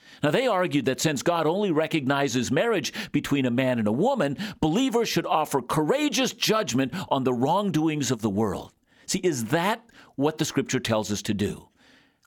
Now, they argued that since God only recognizes marriage between a man and a woman, believers should offer courageous judgment on the wrongdoings of the world. See, is that what the scripture tells us to do?